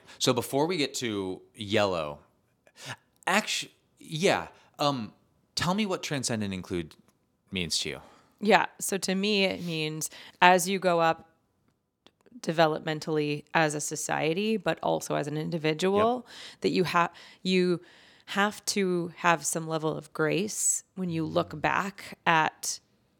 So before we get to yellow, actually, yeah, um tell me what transcend and include means to you. Yeah. So to me, it means as you go up developmentally as a society but also as an individual yep. that you have you have to have some level of grace when you mm-hmm. look back at